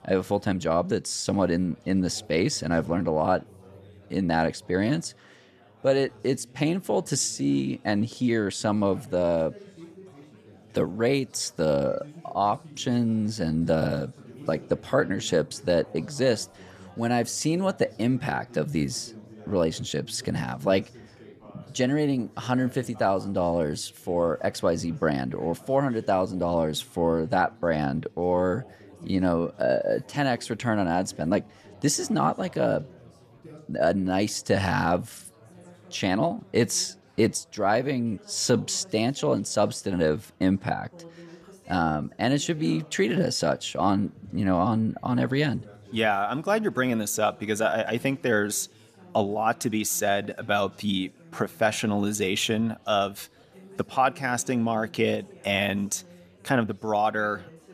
I have a full time job that's somewhat in in the space, and I've learned a lot in that experience, but it it's painful to see and hear some of the the rates the options and uh, like the partnerships that exist when i've seen what the impact of these relationships can have like generating $150000 for xyz brand or $400000 for that brand or you know a 10x return on ad spend like this is not like a, a nice to have channel it's it's driving substantial and substantive impact um, and it should be treated as such on you know on on every end. Yeah, I'm glad you're bringing this up because I, I think there's a lot to be said about the professionalization of the podcasting market and kind of the broader